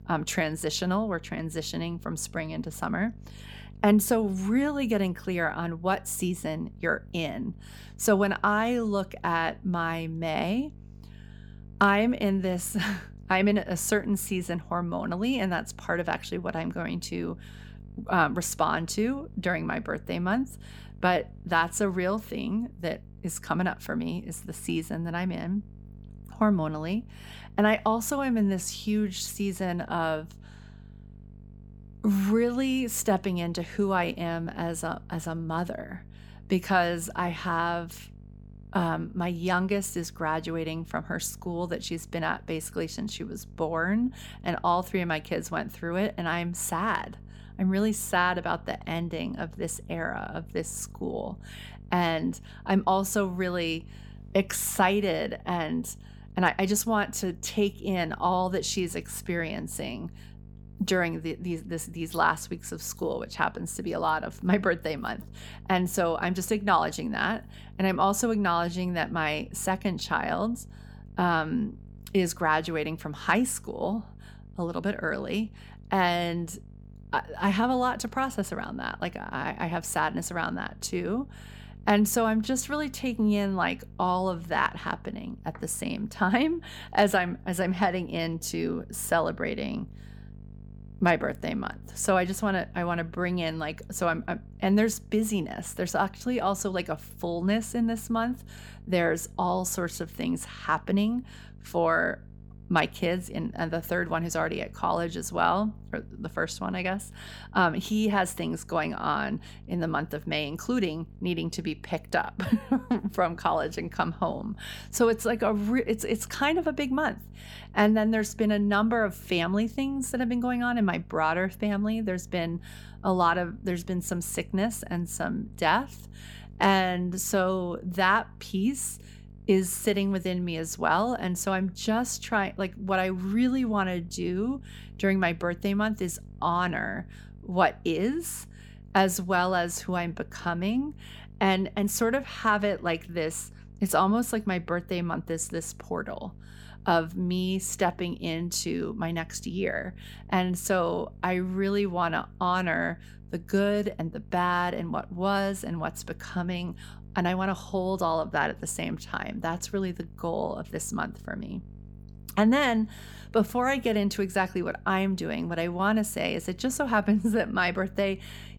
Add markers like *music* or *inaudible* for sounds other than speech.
um, transitional. We're transitioning from spring into summer. And so really getting clear on what season you're in. So when I look at my May, i'm in this i'm in a certain season hormonally and that's part of actually what i'm going to um, respond to during my birthday month but that's a real thing that is coming up for me is the season that i'm in hormonally and i also am in this huge season of really stepping into who i am as a as a mother because i have um, my youngest is graduating from her school that she's been at basically since she was born, and all three of my kids went through it. And I'm sad. I'm really sad about the ending of this era of this school. And I'm also really excited and and I, I just want to take in all that she's experiencing. During the, these this, these last weeks of school, which happens to be a lot of my birthday month, and so I'm just acknowledging that, and I'm also acknowledging that my second child um, is graduating from high school a little bit early, and I, I have a lot to process around that. Like I, I have sadness around that too, and so I'm just really taking in like all of that happening at the same time as I'm as I'm heading into celebrating my birthday month so i just want to i want to bring in like so I'm, I'm and there's busyness there's actually also like a fullness in this month there's all sorts of things happening for my kids in, and the third one who's already at college as well or the first one i guess um, he has things going on in the month of may including needing to be picked up *laughs* From college and come home, so it's like a re- it's it's kind of a big month, and then there's been a number of family things that have been going on in my broader family. There's been a lot of there's been some sickness and some death, and so that piece is sitting within me as well. And so I'm just trying like what I really want to do during my birthday month is honor what is, as well as who I'm becoming and and sort of have it like this it's almost like my birthday month is this portal of me stepping into my next year and so i really want to honor the good and the bad and what was and what's becoming and i want to hold all of that at the same time that's really the goal of this month for me and then, before I get into exactly what I'm doing, what I want to say is it just so happens that my birthday